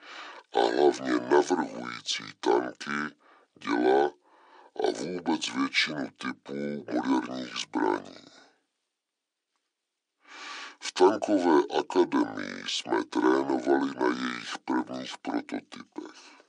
a hlavně navrhující tanky, děla a vůbec většinu typů moderních zbraní. V tankové akademii jsme trénovali na jejich prvních prototypech.